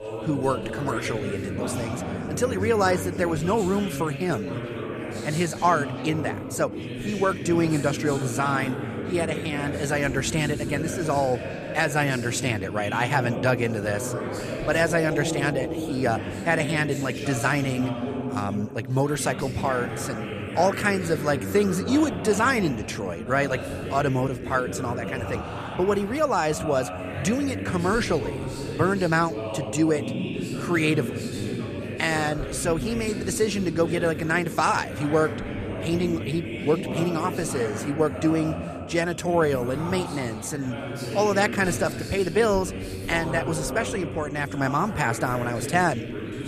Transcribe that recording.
who worked commercially and did those things until he realized that there was no room for him and his art in that. So, he worked doing industrial design. He had a hand, as I understand it. Again, this is all as I understand it, right? I haven't dug into this. But as I understand it, he uh, had a hand in like designing um, like motorcycle parts and all kinds of like things that you would design in Detroit, right? Like automotive parts and all that kind of thing. But what he realized was doing it commercially burned him out to do it creatively. Mm. And so he made the decision to go get like a nine to five. He worked painting, he worked painting offices, he worked doing janitorial and maintenance and all of that kind of stuff to pay the bills and that was especially important after my mom passed on when i was 10